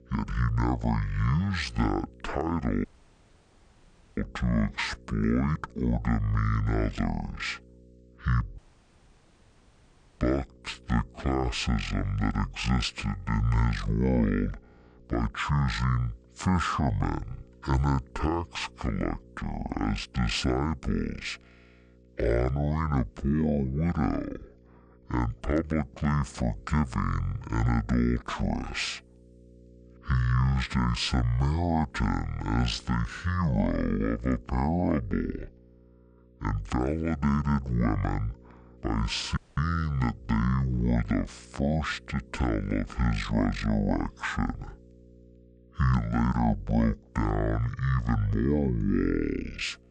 yet he never used that title to exploit or demean others. He bucked the classism that existed in his world by choosing fishermen and a tax collector as disciples, honoring a poor widow, and publicly forgiving an adulteress. He used a Samaritan as the hero of a parable, and validated women by seeing that they were the first to tell of his resurrection. He later broke down even more walls